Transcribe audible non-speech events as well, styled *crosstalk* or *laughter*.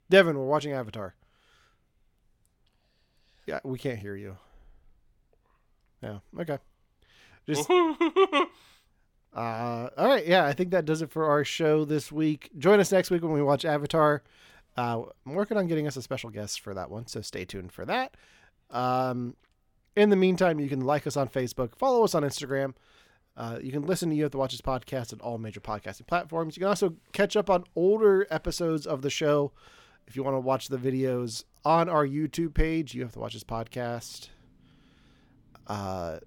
Devin. We're watching Avatar. Yeah, we can't hear you. Yeah. Okay. Just. *laughs* Uh, all right, yeah, I think that does it for our show this week. Join us next week when we watch Avatar. Uh, I'm working on getting us a special guest for that one, so stay tuned for that. Um, in the meantime, you can like us on Facebook, follow us on Instagram. Uh, you can listen to You Have to Watch This podcast on all major podcasting platforms. You can also catch up on older episodes of the show if you want to watch the videos on our YouTube page. You have to watch this podcast uh,